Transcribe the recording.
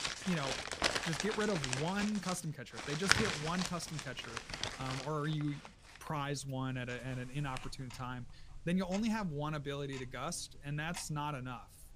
you know, just get rid of one custom catcher. If they just hit one custom catcher, um, or are you Prize one at, a, at an inopportune time, then you'll only have one ability to gust, and that's not enough